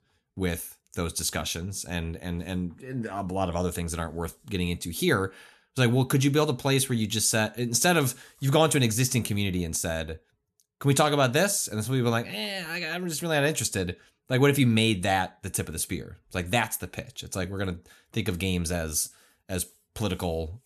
with. Those discussions and and and a lot of other things that aren't worth getting into here. It's like, well, could you build a place where you just said instead of you've gone to an existing community and said, "Can we talk about this?" And some people are like, eh, I, "I'm just really not interested." Like, what if you made that the tip of the spear? It's like that's the pitch. It's like we're going to think of games as as political